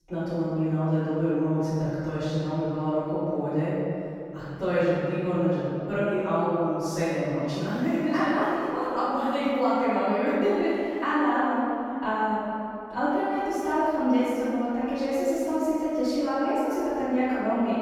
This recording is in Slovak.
na tom robili naozaj dobrí umelci, tak to ešte veľmi veľa rokov pôjde. A to je, že výborné, že prvý album 7 ročná. Áno, no. a pani platinový. Áno, áno. A ale pre mňa to stále v tom detstve bolo také, že ja som sa z toho síce tešila, ale ja som si to tak nejako veľmi